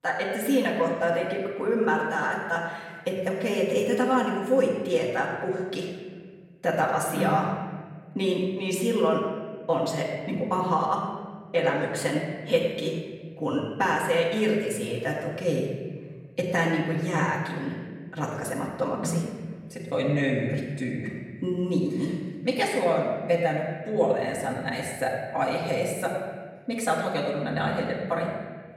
että siinä kohtaa jotenkin ymmärtää, että, että okei, että ei tätä vaan niin kuin voi tietää, puhki tätä asiaa. Mm. Niin, niin silloin on se niin ahaa-elämyksen hetki, kun pääsee irti siitä, että okei, että tämä niin jääkin ratkaisemattomaksi. Mm. Sitten voi nöyrtyä. Niin. Mikä suo on vetänyt puoleensa näissä? aiheissa. Miksi sä oot hakeutunut näiden aiheiden pariin?